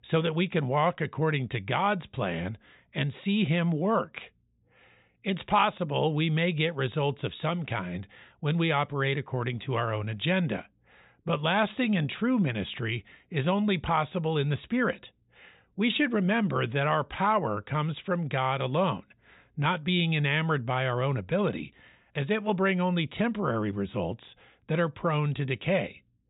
so that we can walk according to God's plan and see Him work. It's possible we may get results of some kind when we operate according to our own agenda, but lasting and true ministry is only possible in the Spirit. We should remember that our power comes from God alone not being enamored by our own ability as it will bring only temporary results that are prone to decay